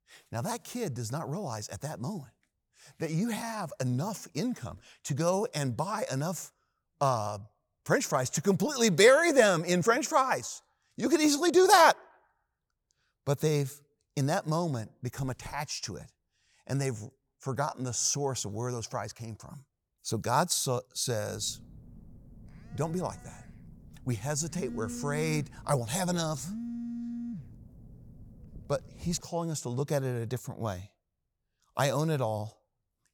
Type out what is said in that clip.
now that kid does not realize at that moment that you have enough income to go and buy enough uh, French fries to completely bury them in French fries. You could easily do that. But they've, in that moment, become attached to it and they've forgotten the source of where those fries came from. So God so- says, Don't be like that. We hesitate, we're afraid. I won't have enough. But He's calling us to look at it a different way. I own it all.